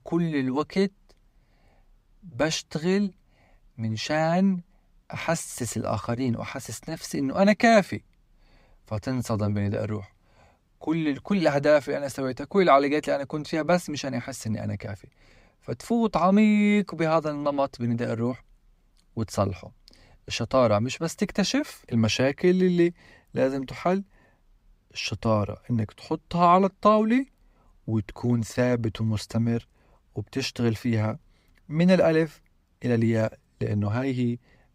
كل الوقت بشتغل من شان احسس الاخرين واحسس نفسي انه انا كافي فتنصدم بنداء الروح كل كل اللي انا سويتها كل العلاقات اللي انا كنت فيها بس مشان احس اني انا كافي فتفوت عميق بهذا النمط بنداء الروح وتصلحه الشطاره مش بس تكتشف المشاكل اللي لازم تحل الشطاره انك تحطها على الطاوله وتكون ثابت ومستمر وبتشتغل فيها من الالف الى الياء لانه هاي هي